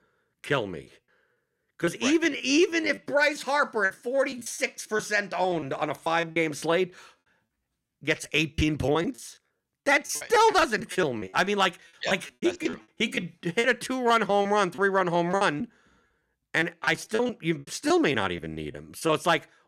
kill me cuz right. even even if Bryce Harper at 46% owned on a five game slate gets 18 points that right. still doesn't kill me i mean like yeah, like he could true. he could hit a two run home run three run home run and i still you still may not even need him so it's like